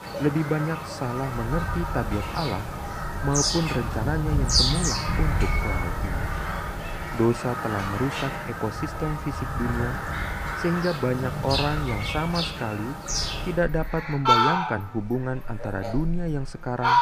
lebih banyak salah mengerti tabiat Allah maupun rencananya yang semula untuk planet ini. Dosa telah merusak ekosistem fisik dunia sehingga banyak orang yang sama sekali tidak dapat membayangkan hubungan antara dunia yang sekarang